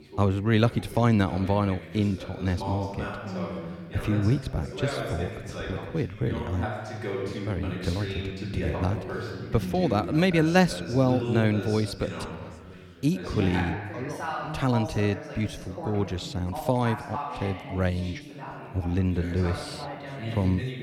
I was really lucky to find that on vinyl in Totnes Market a few weeks back, just for a couple of quid. Really, I was very delighted to get that. Before that, maybe a less well known voice, but equally talented, beautiful, gorgeous sound. Five octave range of Linda Lewis from